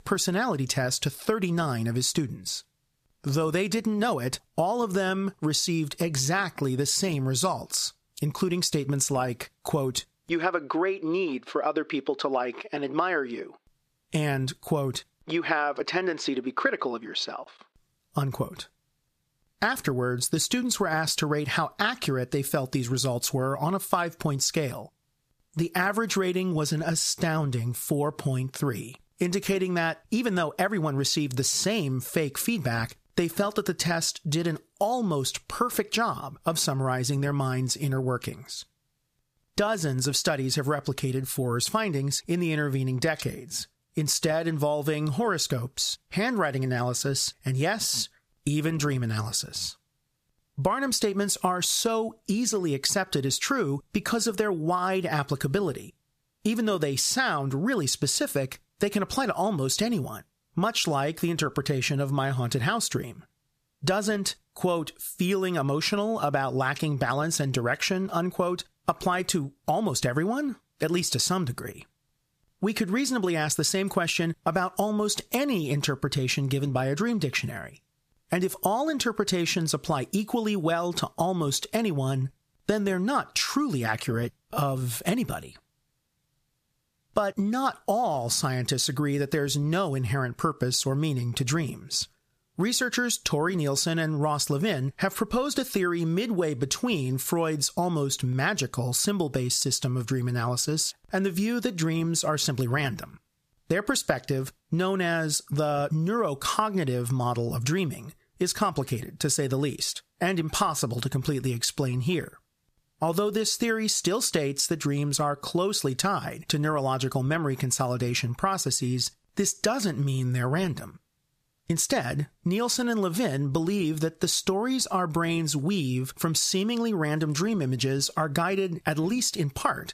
personality test to thirty nine of his students. though they didn't know it all of them received exactly the same results including statements like quote you have a great need for other people to like and admire you and quote you have a tendency to be critical of yourself unquote. Afterwards, the students were asked to rate how accurate they felt these results were on a five point scale. The average rating was an astounding 4.3, indicating that even though everyone received the same fake feedback, they felt that the test did an almost perfect job of summarizing their mind's inner workings. Dozens of studies have replicated Forer's findings in the intervening decades, instead involving horoscopes, handwriting analysis, and yes, even dream analysis barnum statements are so easily accepted as true because of their wide applicability even though they sound really specific they can apply to almost anyone much like the interpretation of my haunted house dream doesn't quote feeling emotional about lacking balance and direction unquote apply to almost everyone at least to some degree we could reasonably ask the same question about almost any interpretation given by a dream dictionary and if all interpretations apply equally well to almost anyone, then they're not truly accurate of anybody. But not all scientists agree that there's no inherent purpose or meaning to dreams. Researchers Tori Nielsen and Ross Levin have proposed a theory midway between Freud's almost magical symbol based system of dream analysis and the view that dreams are simply random. Their perspective, known as the neurocognitive model of dreaming, is complicated to say the least, and impossible to completely explain here. Although this theory still states that dreams are closely tied to neurological memory consolidation processes, this doesn't mean they're random. Instead, Nielsen and Levin believe that the stories our brains weave from seemingly random dream images are guided, at least in part,